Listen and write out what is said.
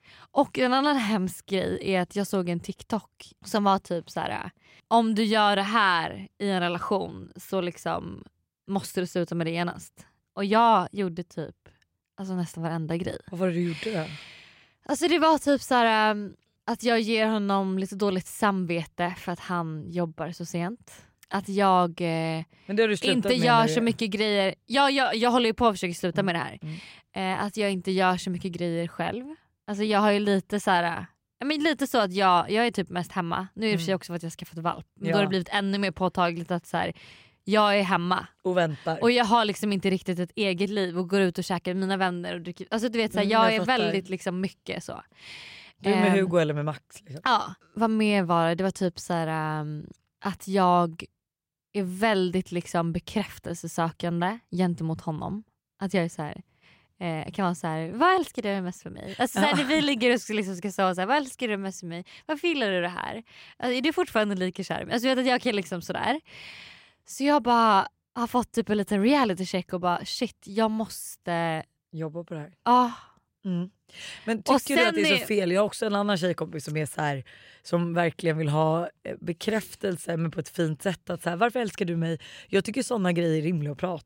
Och en annan hemsk grej är att jag såg en tiktok som var typ så här: om du gör det här i en relation så liksom måste du sluta med det enast. Och jag gjorde typ alltså nästan varenda grej. Och vad var det du gjorde då? Alltså det var typ så här: att jag ger honom lite dåligt samvete för att han jobbar så sent. Att jag inte med gör med så det. mycket grejer. Jag, jag, jag håller ju på att försöka sluta mm. med det här. Mm. Att jag inte gör så mycket grejer själv. Alltså jag har ju lite, så här, äh, men lite så att jag, jag är typ mest hemma, nu är det mm. också för att jag ska fått valp, men ja. då har det blivit ännu mer påtagligt att så här, jag är hemma och väntar. Och jag har liksom inte riktigt ett eget liv och går ut och käkar med mina vänner. Och alltså, du vet, så här, jag, mm, jag är fattar. väldigt liksom, mycket så. Du med Hugo eller med Max? Liksom. Äh, ja, vad mer var det? Det var typ så här, äh, att jag är väldigt liksom, bekräftelsesökande gentemot honom. Att jag är så här, Eh, kan vara såhär, vad älskar du mest för mig? Alltså ja. så här, när vi ligger och liksom ska så här, vad älskar du mest för mig? vad gillar du det här? Alltså, är du fortfarande lika kär? Alltså, jag i liksom Så, där. så jag bara, har fått typ en liten reality check och bara shit, jag måste... Jobba på det här? Ja. Ah. Mm. Men tycker du att det är så fel? Jag har också en annan tjejkompis som är så här, som verkligen vill ha bekräftelse men på ett fint sätt. Att så här, Varför älskar du mig? Jag tycker såna grejer är rimliga att